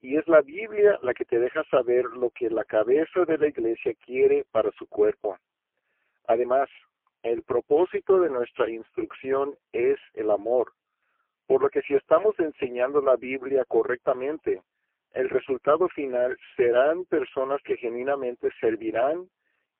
y es la Biblia la que te deja saber lo que la cabeza de la iglesia quiere para su cuerpo. Además, el propósito de nuestra instrucción es el amor. Por lo que si estamos enseñando la Biblia correctamente, el resultado final serán personas que genuinamente servirán